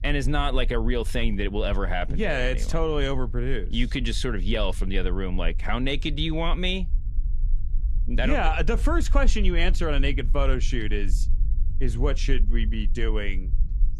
And it's not like a real thing that will ever happen. Yeah, to it's totally overproduced. You could just sort of yell from the other room, like, how naked do you want me? Yeah, think- the first question you answer on a naked photo shoot is, is, what should we be doing